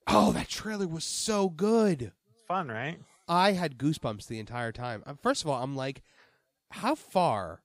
Oh, that trailer was so good. Fun, right, I had goosebumps the entire time. First of all, I'm like, how far